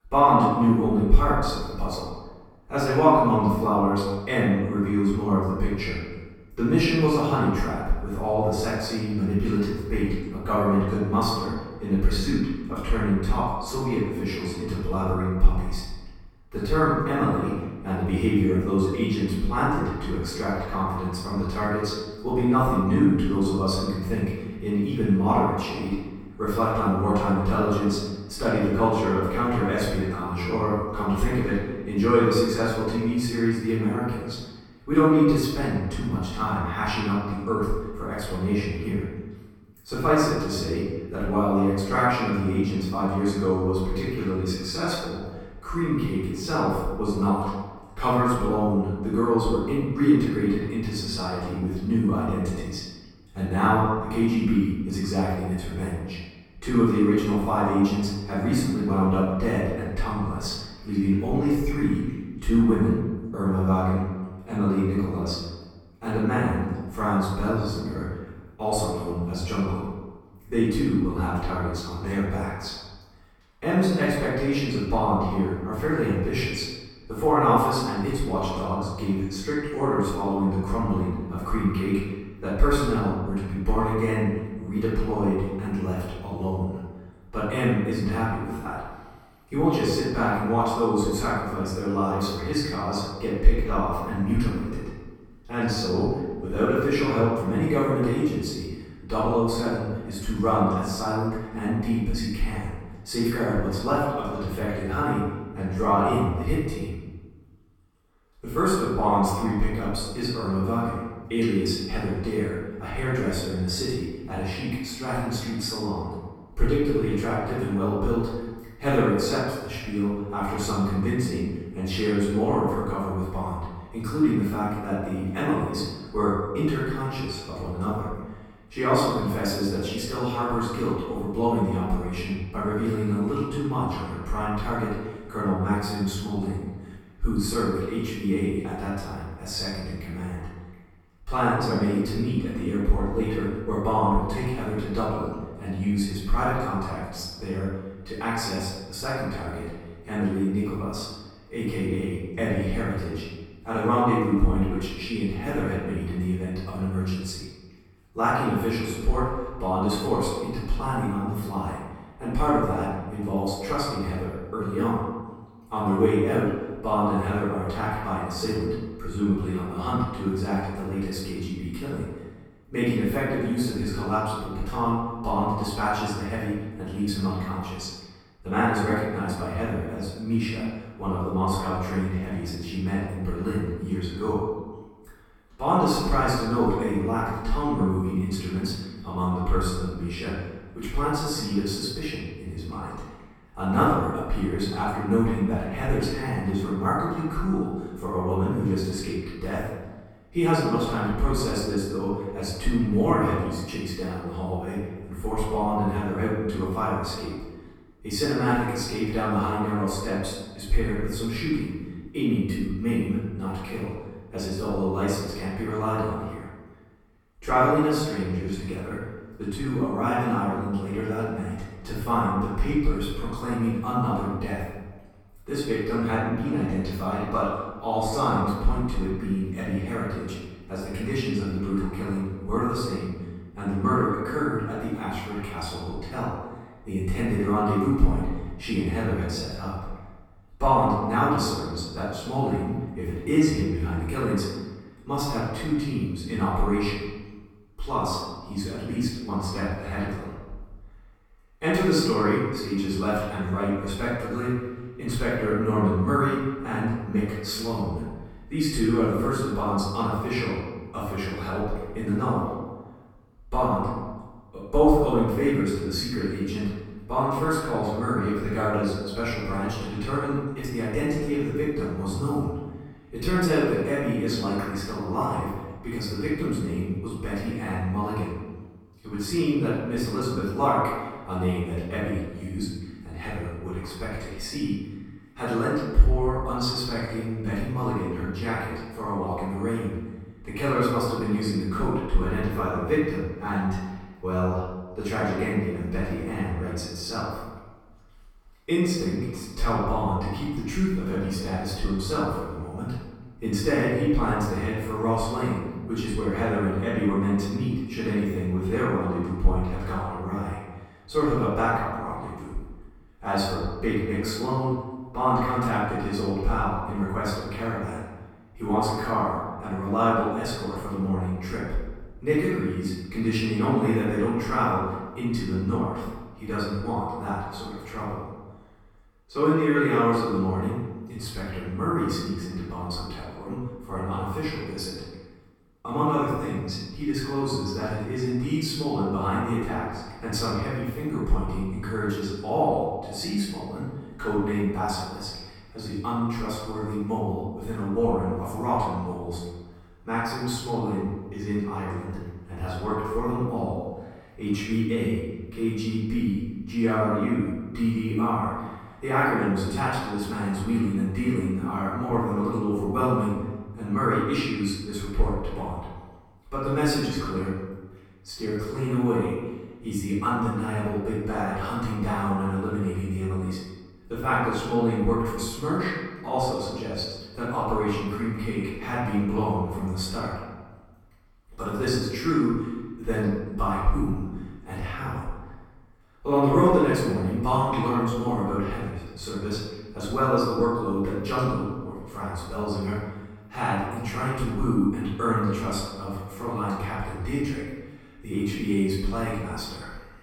Bond knew only parts of the puzzle. As they walk among the flowers, M reveals more of the picture. The mission was a honey trap with all the sexy, manipulative bait a government could muster in the pursuit of turning top Soviet officials into blabbering puppies. The term Emily and the behavior of those agents planted to extract confidence from the targets will be nothing new to those of us who can think, in even moderate shade, reflect on wartime intelligence, study the culture of counter-espionage, or, come to think of it, enjoy the successful TV series The Americans we don't need to spend too much time hashing up the earth for explanation here suffice it to say that while the extraction of the agents five years ago was particularly successful cream cake itself was not. covers blown the girls were in- reintegrated into society with new identities and now the kgb is exacting its revenge two of the original five agents had recently wound up dead and tongueless leaving only three two women irma wagen. Emily Nicholas and a man Franz Belsinger also known as Jungle they too will have targets on their backs M's expectations of Bond here are fairly ambitious the foreign office and its watchdogs gave strict orders following the crumbling of cream cake that personnel were to be born again redeployed and left alone but M isn't happy with that he won't just sit back and watch those who sacrifice their lives for his cause get picked off and mutilated. And so, without official help from any government agency, 007 is to run as silent and deep as he can, safeguard what's left of the defected honey, and draw in the hit team. The first of Bond's three pickups is Irma Wagan, alias Heather Dare, a hairdresser in the city at a chic Stratton Street salon. Predictably attractive and well built, Heather accepts the spiel after some convincing and shares more of her cover with Bond, including the fact that the Emilys were interconscious of one another. She also confesses that she still harbors guilt over blowing the operation by revealing a little too much on her prime target, Colonel Maxim Smolin, who served HVA at that time as second in command. Plans are made to meet at the airport later, where Bond will take Heather to Dublin and use his private contacts there. To access the second target, Emily Nicholas, aka Ebby Heritage, at a rendezvous point which she and Heather had made in the event of an emergency. Lacking official support, Bond is forced into planning on the fly, and part of that involves trusting Heather early on. On their way out, Bond and Heather are attacked by an assailant, presumably on the hunt to exact the latest KGB killing. Making effective use of his collapsible baton, Bond dispatches the heavy and leaves him unconscious. The man is recognized by Heather as Misha, one of the Moscow trained heavies that she met in Berlin years ago. Bond is surprised to note a lack of tongue removing instruments among the person of Misha, which plants a seed of suspicion in his mind. Another appears after noting that Heather's hand is remarkably cool for a woman who just escaped death. He hasn't much time to process this, though, as two more heavies chase down the hallway and force Bond and Heather out into a fire escape a cinematic escape down the high narrow steps is paired with some shooting aiming to maim not kill as his double o license can't be relied on here traveling as strangers together the two arrive in ireland later that night to find the papers proclaiming another death. this victim hadn't been identified but all signs point to it being ebby heritage as the conditions of the brutal killing were the same and the murder occurred at the ashford castle hotel the intended rendezvous point she and Heather had set up. Bond now discerns that Smoline, if it is him behind the killings, must have two teams in operation. Plus he's at least one step ahead of them. Enter the story, stages left and right respectively, Inspector Norman Murray and Mick Sloane. These two are the first of Bond's unofficial official help in the novel. Bond both owing favours to the secret agent, Bond first calls Murray of the Garda's special branch to determine if the identity of the victim was known. It turns out that Ebby is likely still alive because the victim's name was Betty Ann Mulligan. It would seem that Miss Elizabeth Lark, a name that Ebby used and Heather would expect to see, had lent poor unsuspecting Betty Mulligan her jacket for a walk in the rain. The killers must have been using the coat to identify their victim and well, the tragic ending of Betty Ann writes itself. Instincts tell Bond to keep the truth of Ebby's status to himself for the moment. Instead, he plans to head for Ross Lane, which is where Heather and Ebby were meant to meet should anything with their rendezvous point have gone awry sort of a backup rendezvous. As for Big Mick Sloan, Bond contacted his old pal in request of a caravan. He wants a car and a reliable escort for the morning trip. Nick agrees, conditioning only that they don't travel into the north. He doesn't want that sort of trouble. So in the early hours of the morning, Inspector Murray sneaks into Bond's hotel room for an unofficial visit. Among other things, he discloses that it is indeed Smolin behind the attacks, and some heavy finger pointing encourages all to see Smolin, codename Basilisk, as the untrustworthy mole within a warren of rotten moles. Maxim Smolin is in Ireland and has worked for them all HVA, KGB, GRU, DDR. The acronyms attached to this man's wheeling and dealing are more than a little overwhelming and Murray issues this report to Bond. But the message is clear: steer clean away. He's the undeniable big bad hunting down and eliminating the Emilys. The fact that Smolin worked for Smersh also suggests that Operation Cream Cake had been blown from the start. But if this is true, then by whom and how? Along the road the next morning, Bond learns more about Heather's service, as well as the workload that Jungle, or Franz Belzinger, had in trying to woo and earn the trust of Fräulein Captain Dietrich, the HVA's plague master.